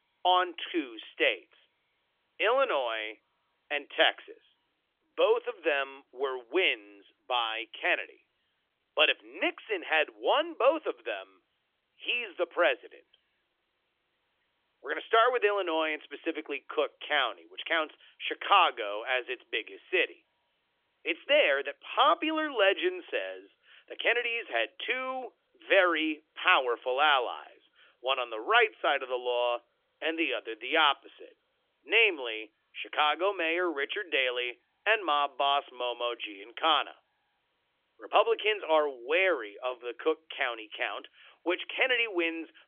on two states Illinois and Texas. Both of them were wins by Kennedy. But if Nixon had won both of them, he's the president. We're going to start with Illinois and specifically Cook County, which counts Chicago as its biggest city. It's there that popular legend says the Kennedys had two very powerful allies, one on the right side of the law and the other the opposite namely, Chicago Mayor Richard Daley and mob boss Momo Giancana. Republicans are wary of the Cook County count, which Kennedy wins